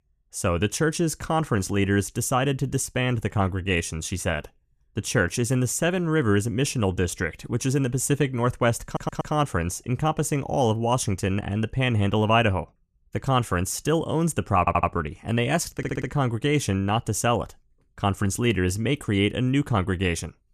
So the church's conference leaders decided to disband the congregation, she said. The church is in the Seven Rivers Missional District, which is in the Pacific Northwest Conference, encompassing all of Washington and the Panhandle of Idaho. The conference still owns the property, and they asked the congregation not to sell it. Conference leaders may create a new congregation.